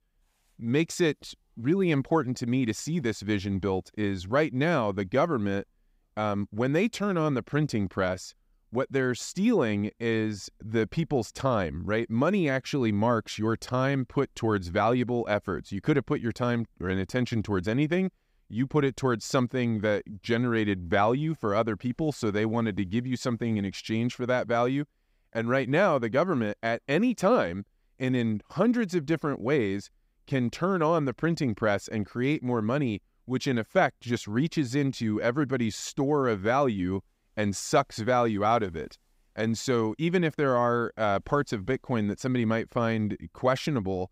makes it really important to me to see this vision built is right now, the government, um, when they turn on the printing press, what they're stealing is the people's time, right? Money actually marks your time put towards valuable efforts. You could have put your time or an attention towards anything, you put it towards something that generated value for other people. So they wanted to give you something in exchange for that value. And right now, the government at any time and in hundreds of different ways can turn on the printing press and create more money, which in effect just reaches into everybody's store of value and sucks value out of it. And so, even if there are uh, parts of Bitcoin that somebody might find questionable,